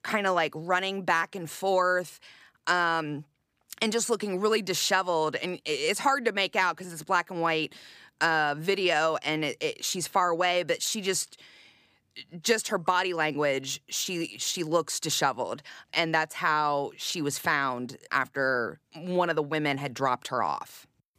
kind of like running back and forth, um, and just looking really disheveled. And it's hard to make out because it's black and white uh, video, and it, it, she's far away. But she just, just her body language, she she looks disheveled, and that's how she was found after one of the women had dropped her off.